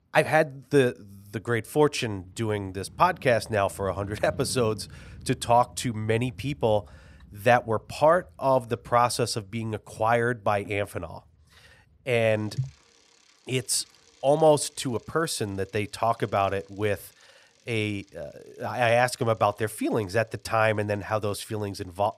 I've had the, the great fortune doing this podcast now for 100 episodes to talk to many people that were part of the process of being acquired by Amphenol. And it's almost to a person that they talk about it with a. Uh, I ask them about their feelings at the time and then how those feelings